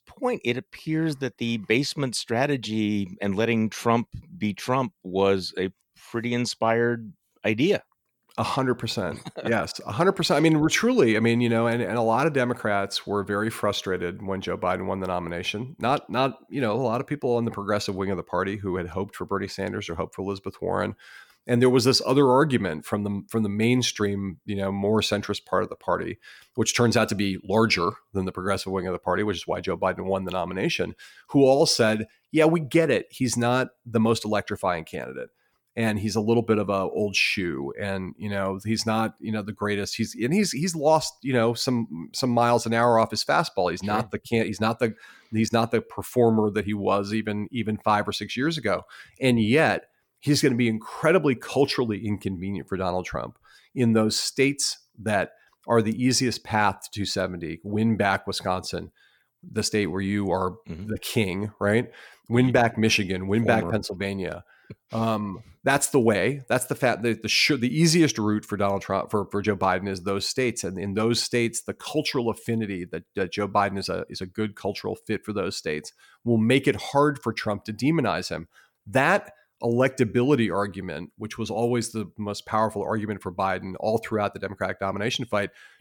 point, it appears that the basement strategy and letting Trump be Trump was a, Pretty inspired idea. A hundred percent. Yes. hundred percent. I mean, we're truly, I mean, you know, and, and a lot of Democrats were very frustrated when Joe Biden won the nomination. Not not, you know, a lot of people on the progressive wing of the party who had hoped for Bernie Sanders or hoped for Elizabeth Warren. And there was this other argument from the from the mainstream, you know, more centrist part of the party, which turns out to be larger than the progressive wing of the party, which is why Joe Biden won the nomination, who all said, Yeah, we get it. He's not the most electrifying candidate. And he's a little bit of an old shoe and you know he's not you know, the greatest. He's, and he's, he's lost you know some, some miles an hour off his fastball. He's sure. not, the can, he's, not the, he's not the performer that he was even even five or six years ago. And yet he's going to be incredibly culturally inconvenient for Donald Trump in those states that are the easiest path to 270, Win back Wisconsin, the state where you are mm-hmm. the king, right? Win back Michigan, win Former. back Pennsylvania. Um, That's the way. That's the fact. That the sh- the easiest route for Donald Trump for for Joe Biden is those states, and in those states, the cultural affinity that, that Joe Biden is a is a good cultural fit for those states will make it hard for Trump to demonize him. That electability argument, which was always the most powerful argument for Biden all throughout the Democratic domination fight,